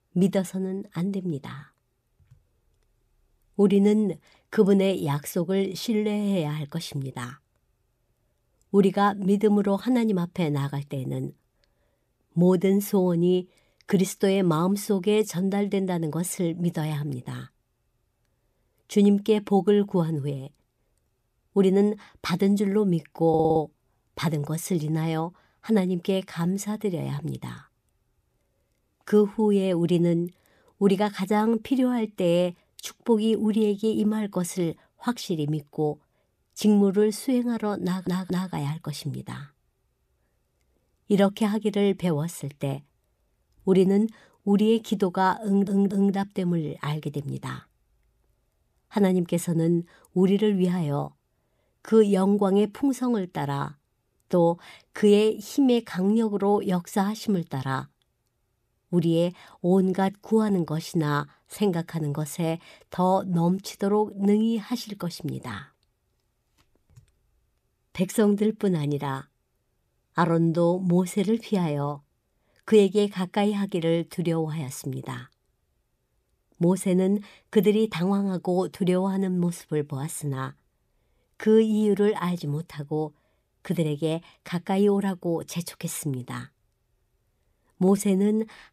믿어서는 안 됩니다. 우리는 그분의 약속을 신뢰해야 할 것입니다. 우리가 믿음으로 하나님 앞에 나아갈 때에는 모든 소원이 그리스도의 마음속에 전달된다는 것을 믿어야 합니다. 주님께 복을 구한 후에 우리는 받은 줄로 믿고 받은 것을 인하여 하나님께 감사드려야 합니다. 그 후에 우리는 우리가 가장 필요할 때에 축복이 우리에게 임할 것을 확실히 믿고 직무를 수행하러 나가야 할 것입니다. 이렇게 하기를 배웠을 때 우리는 우리의 기도가 응답됨을 알게 됩니다. 하나님께서는 우리를 위하여 그 영광의 풍성을 따라 또 그의 힘의 강력으로 역사하심을 따라 우리의 온갖 구하는 것이나 생각하는 것에 더 넘치도록 능이 하실 것입니다. 백성들 뿐 아니라 아론도 모세를 피하여 그에게 가까이 하기를 두려워하였습니다. 모세는 그들이 당황하고 두려워하는 모습을 보았으나 그 이유를 알지 못하고 그들에게 가까이 오라고 재촉했습니다. 모세는